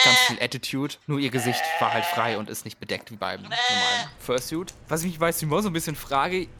ganz viel Attitude. Nur ihr Gesicht war halt frei und ist nicht bedeckt wie beim normalen Fursuit. Was ich mich bei Simone so ein bisschen frage,